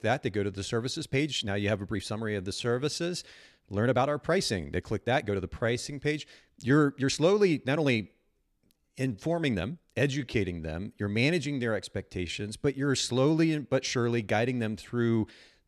that, they go to the services page. Now you have a brief summary of the services learn about our pricing. They click that, go to the pricing page. You're you're slowly not only informing them, educating them, you're managing their expectations, but you're slowly but surely guiding them through